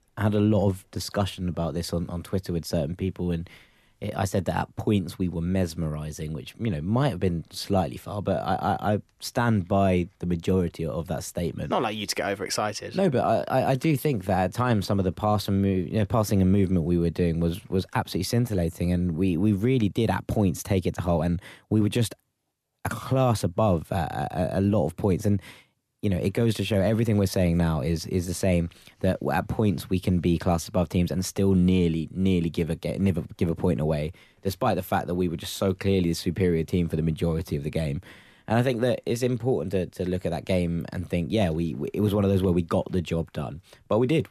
had a lot of discussion about this on, on Twitter with certain people and I said that at points we were mesmerising, which you know might have been slightly far, but I, I stand by the majority of that statement. Not like you to get overexcited. No, but I, I do think that at times some of the pass and move, you know, passing and movement we were doing was, was absolutely scintillating, and we we really did at points take it to heart, and we were just a class above a, a, a lot of points, and. You know, it goes to show everything we're saying now is, is the same that at points we can be classed above teams and still nearly, nearly give a, give a point away, despite the fact that we were just so clearly the superior team for the majority of the game. And I think that it's important to, to look at that game and think, yeah, we, we, it was one of those where we got the job done. But we did.